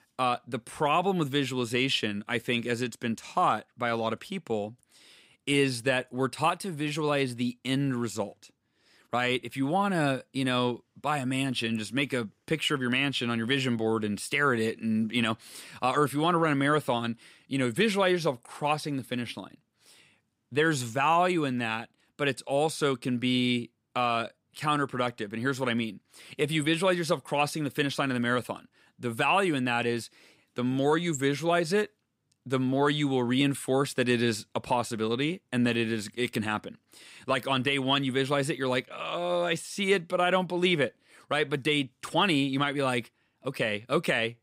Uh, the problem with visualization i think as it's been taught by a lot of people is that we're taught to visualize the end result right if you want to you know buy a mansion just make a picture of your mansion on your vision board and stare at it and you know uh, or if you want to run a marathon you know visualize yourself crossing the finish line there's value in that but it's also can be uh, counterproductive and here's what i mean if you visualize yourself crossing the finish line of the marathon the value in that is, the more you visualize it, the more you will reinforce that it is a possibility and that it is it can happen. Like on day one, you visualize it, you're like, oh, I see it, but I don't believe it, right? But day twenty, you might be like, okay, okay,